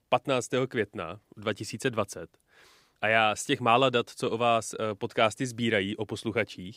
15. května 2020. A já z těch mála dat, co o vás podcasty sbírají o